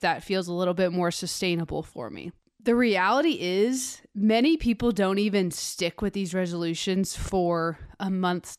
that feels a little bit more sustainable for me. The reality is, many people don't even stick with these resolutions for a month's